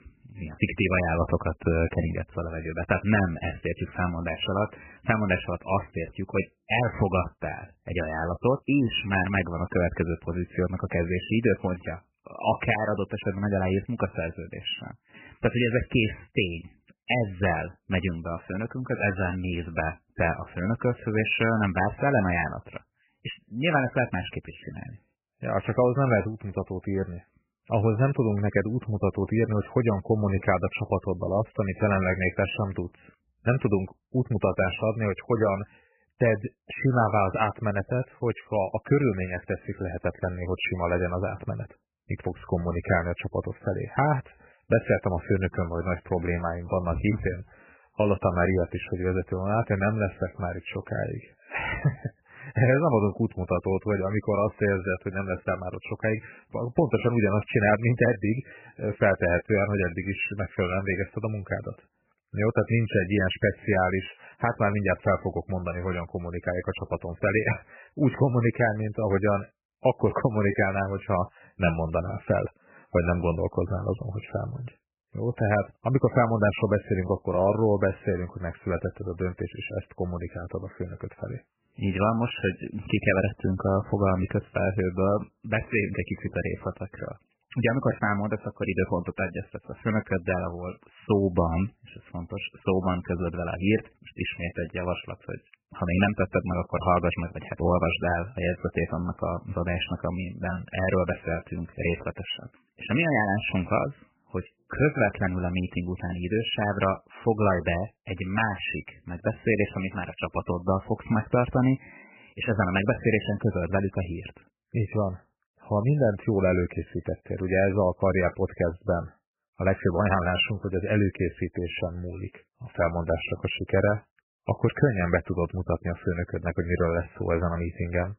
milyen fiktív ajánlatokat keringetsz a levegőbe. Tehát nem ezt értjük felmondás alatt. Felmondás alatt azt értjük, hogy elfogadtál egy ajánlatot, és már megvan a következő pozíciótnak a kezdési időpontja, akár adott esetben nagy aláírt munkaszerződéssel. Tehát, hogy ez egy kész tény. Ezzel megyünk be a főnökünkhöz, ezzel mész be te a főnököt, és nem vársz ellen ajánlatra. És nyilván ezt lehet másképp is csinálni. Ja, csak ahhoz nem lehet útmutatót írni. Ahhoz nem tudunk neked útmutatót írni, hogy hogyan kommunikáld a csapatoddal azt, amit jelenleg még te sem tudsz. Nem tudunk útmutatást adni, hogy hogyan tedd simává az átmenetet, hogyha a körülmények teszik lehetetlenné, hogy sima legyen az átmenet. Mit fogsz kommunikálni a csapatod felé? Hát, beszéltem a főnökön, hogy nagy problémáim vannak itt, én hallottam már ilyet is, hogy vezető át, én nem leszek már itt sokáig. Ez nem adunk útmutatót, hogy amikor azt érzed, hogy nem leszel már ott sokáig, pontosan ugyanazt csináld, mint eddig, feltehetően, hogy eddig is megfelelően végezted a munkádat. Jó, tehát nincs egy ilyen speciális, hát már mindjárt fel fogok mondani, hogyan kommunikáljak a csapatom felé. Úgy kommunikálj, mint ahogyan akkor kommunikálnál, hogyha nem mondanál fel, vagy nem gondolkoznál azon, hogy felmondj. Jó, tehát amikor felmondásról beszélünk, akkor arról beszélünk, hogy megszületett ez a döntés, és ezt kommunikáltad a főnököt felé. Így van, most, hogy kikeveredtünk a fogalmi kötfelhőből, beszéljünk egy kicsit a részletekről. Ugye amikor felmondasz, akkor időpontot egyeztetsz a főnököddel, ahol szóban, és ez fontos, szóban közled vele a hírt. Most ismét egy javaslat, hogy ha még nem tetted meg, akkor hallgass meg, vagy hát olvasd el a jegyzetét annak az adásnak, amiben erről beszéltünk részletesen. És a mi ajánlásunk az, Közvetlenül a meeting utáni idősábra foglalj be egy másik megbeszélést, amit már a csapatoddal fogsz megtartani, és ezen a megbeszélésen közöld velük a hírt. Így van. Ha mindent jól előkészítettél, ugye ez a karrier podcastben a legfőbb ajánlásunk, hogy az előkészítésen múlik a felmondásnak a sikere, akkor könnyen be tudod mutatni a főnöködnek, hogy miről lesz szó ezen a meetingen.